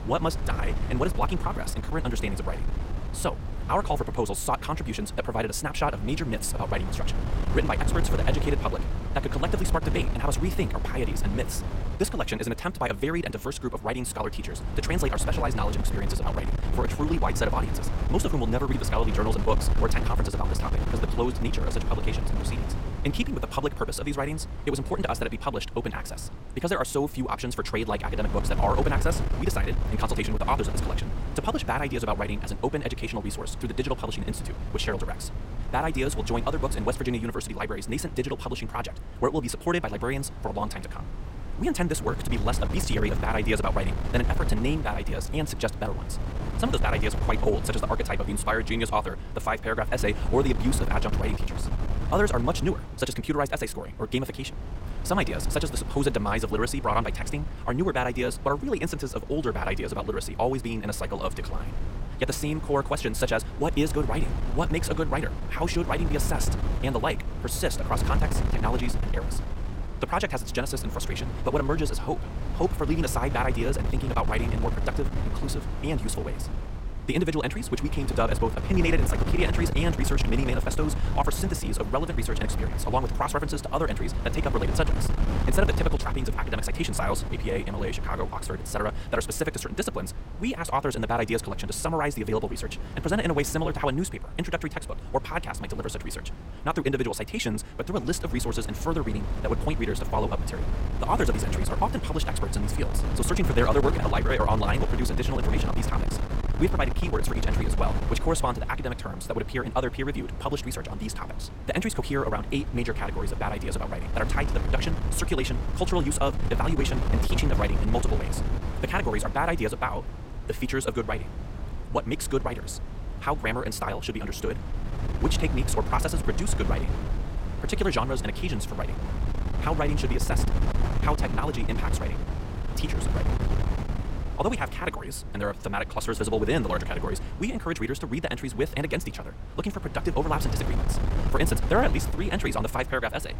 what must die, and what is blocking progress in current understandings of writing. So, our call for proposals sought contributions that provided a snapshot of major myths about writing instruction, written by experts for the educated public, that could collectively spark debate and have us rethink our pieties and myths. This collection is an attempt by a varied and diverse group of writing scholar teachers to translate our specialized knowledge and experiences about writing for a truly wide set of audiences, most of whom will never read the scholarly journals and books or attend conferences about this topic because of the closed nature of such publications and proceedings. In keeping with the public purpose of these writings, it was important to us that it be published open access. Because there are so few options for trade like academic books that are open access, we decided, in consultation with the authors of this collection, to publish Bad Ideas About Writing as an open educational resource through the Digital Publishing Institute, which Cheryl directs. Bad Ideas will join other books in West Virginia University Library's nascent digital publishing project, where it will be supported by librarians for a long time to come. We intend this work to be less a bestiary of bad ideas about writing than an effort to name bad ideas and suggest better ones. Some of those bad ideas are quite old, such as the archetype of the inspired genius author, the five paragraph essay, or the abuse of adjunct writing teachers. Others are much newer, such as computerized essay scoring or gamification. Some ideas, such as the supposed demise of literacy brought on by texting, are newer bad ideas, but are really instances of older bad ideas about literacy always being in a cycle of decline. Yet the same core questions, such as what is good writing? What makes a good writer? How should writing be assessed? And the like persist across contexts, technologies, and eras. The project has its genesis in frustration, but what emerges is hope. Hope for leaving aside bad ideas and thinking about writing in more productive, inclusive, and useful ways. The individual entries, which we came to dub as both opinionated encyclopedia entries and researched mini manifestos, offer syntheses of relevant research and experience, along with cross references to other entries that take up related subjects. Instead of the typical trappings of academic citation styles, APA, MLA, Chicago, Oxford, etc., that are specific to certain disciplines, we asked authors in the Bad Ideas collection to summarize the available research and present it in a way similar to how a newspaper, introductory textbook, or podcast might deliver such research. Not through individual citations, but through a list of resources and further reading that would point readers to follow-up material. The authors of these entries are often published experts in these fields, so searching for their other work at a library or online will produce additional information on these topics. We have provided keywords for each entry as well, which correspond to the academic terms that would appear in other peer reviewed, published research on these topics. The entries cohere around eight major categories of bad ideas about writing that are tied to the production, circulation, cultural use of, evaluation, and teaching of writing in multiple ways. The categories are bad ideas about the features of good writing, what makes good writers, how grammar and style should be understood, which techniques or processes produce good writing, particular genres and occasions for writing, how writing should be assessed, how technology impacts writing, teachers of writing. Although we have categories, and there are thematic clusters visible within the larger categories, we encourage readers to read the entries with and against each other, looking for productive overlaps and disagreements. For instance, there are at least three entries on the five paragraph essay,